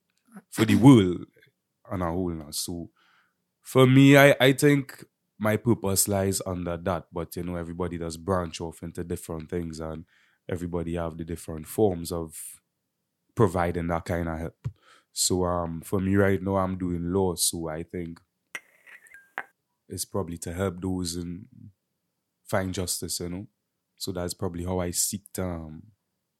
for the world on a whole now. so for me I, I think my purpose lies under that but you know everybody does branch off into different things and everybody have the different forms of providing that kind of help so um for me right now I'm doing law so I think it's probably to help those and find justice you know so that's probably how I seek to, um